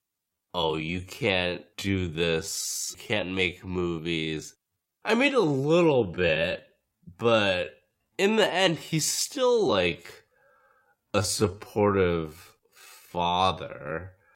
oh, you can't do this, you can't make movies. I mean a little bit, but in the end, he's still like a supportive father.